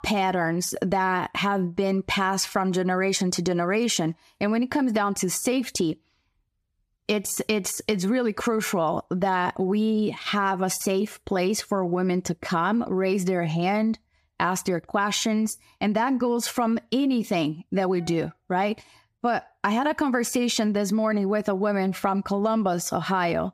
patterns that have been passed from generation to generation and when it comes down to safety it's, it's, it's really crucial that we have a safe place for women to come, raise their hand, ask their questions. And that goes from anything that we do. Right. But I had a conversation this morning with a woman from Columbus, Ohio,